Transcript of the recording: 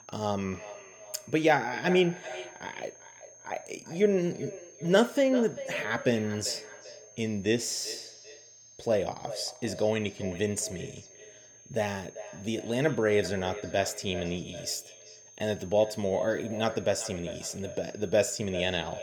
but yeah, I mean, I. I, you're nothing that happens in this playoffs is going to convince me that the atlanta braves are not the best team in the east and that the baltimore are not the best team in the east and the, be, the best team in the nl